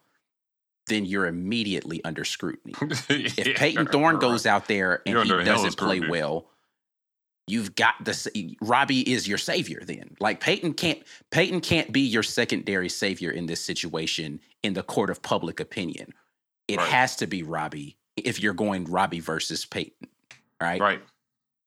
then you're immediately under scrutiny. yeah, if Peyton Thorn right. goes out there and you're he doesn't play 30. well you've got the Robbie is your savior then. Like Peyton can't Peyton can't be your secondary savior in this situation in the court of public opinion. It right. has to be Robbie if you're going Robbie versus Peyton, right? Right.